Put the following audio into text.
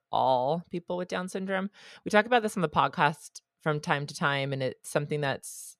all people with Down syndrome. We talk about this on the podcast from time to time, and it's something that's